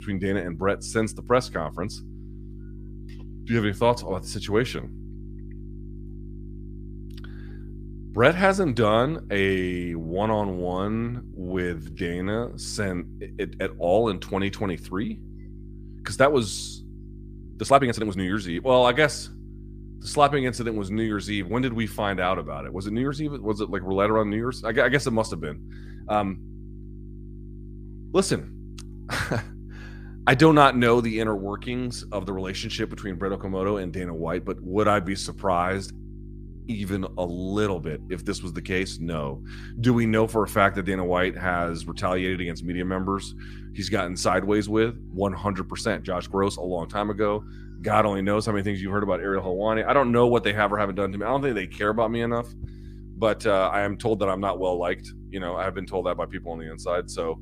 Dana and Brett since the press conference. Do you have any thoughts about the situation? Brett hasn't done a one-on-one with Dana since at all in 2023, because that was the slapping incident was New Year's Eve. Well, I guess. The slapping incident was New Year's Eve. When did we find out about it? Was it New Year's Eve? Was it like we're later on New Year's? I guess it must have been. Um, listen, I do not know the inner workings of the relationship between Brett Okamoto and Dana White, but would I be surprised even a little bit if this was the case? No. Do we know for a fact that Dana White has retaliated against media members he's gotten sideways with? One hundred percent. Josh Gross a long time ago. God only knows how many things you've heard about Ariel Hawani. I don't know what they have or haven't done to me. I don't think they care about me enough, but uh, I am told that I'm not well liked. You know, I've been told that by people on the inside. So,